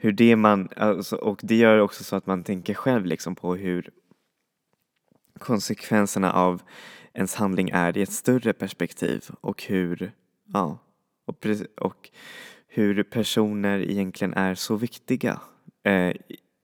hur det man, alltså, och det gör också så att man tänker själv liksom på hur konsekvenserna av ens handling är i ett större perspektiv och hur, ja, och, och hur personer egentligen är så viktiga. Eh,